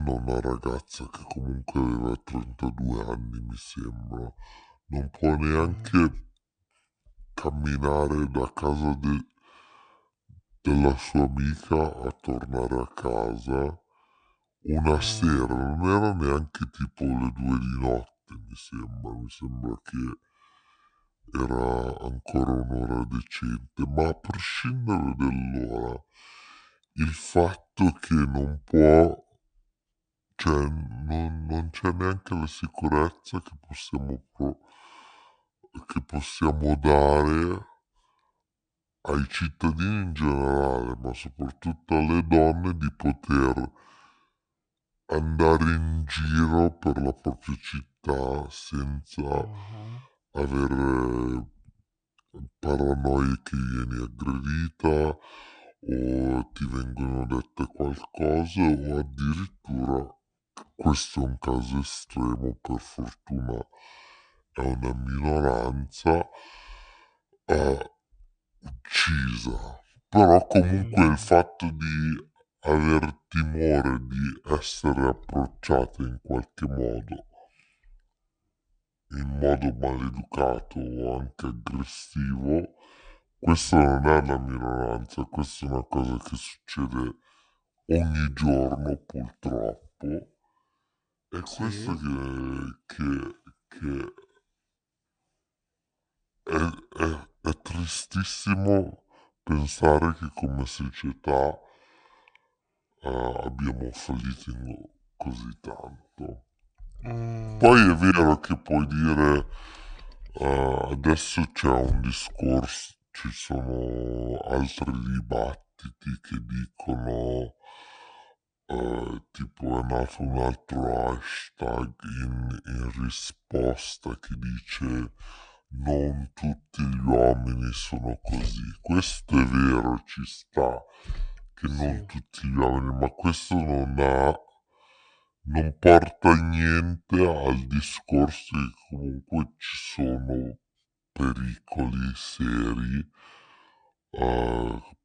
una ragazza che comunque aveva 32 anni, mi sembra, non può neanche mm-hmm. camminare da casa de- della sua amica a tornare a casa una mm-hmm. sera. Non era neanche tipo le due di notte, mi sembra. Mi sembra che era ancora un'ora decente. Ma a prescindere dell'ora, il fatto che non può, cioè non, non c'è neanche la sicurezza che possiamo... Pro- che possiamo dare ai cittadini in generale, ma soprattutto alle donne, di poter andare in giro per la propria città senza mm-hmm. avere paranoia che vieni aggredita o ti vengono dette qualcosa, o addirittura, questo è un caso estremo, per fortuna è una minoranza, uh, uccisa. Però comunque mm-hmm. il fatto di aver timore di essere approcciata in qualche modo, in modo maleducato o anche aggressivo, questa non è una minoranza, questa è una cosa che succede ogni giorno, purtroppo. È sì. questo che, che, che è, è, è tristissimo pensare che come società uh, abbiamo fallito in, così tanto. Mm. Poi è vero che puoi dire uh, adesso c'è un discorso, ci sono altri dibattiti che dicono. Uh, tipo è nato un altro hashtag in, in risposta che dice non tutti gli uomini sono così. Questo è vero, ci sta che non sì. tutti gli uomini, ma questo non, ha, non porta niente al discorso che comunque ci sono pericoli seri uh,